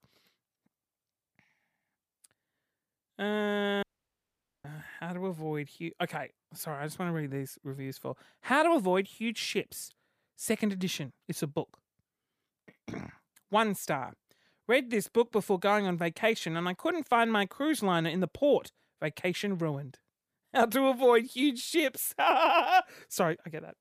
Uh how to avoid huge Okay, sorry. I just want to read these reviews for How to Avoid Huge Ships, second edition. It's a book. 1 star. Read this book before going on vacation and I couldn't find my cruise liner in the port. Vacation ruined. How to avoid huge ships. sorry, I get that.